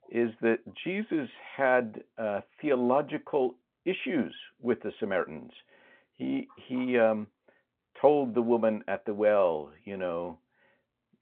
Is that Jesus had uh, theological issues with the Samaritans he He um, told the woman at the well, you know,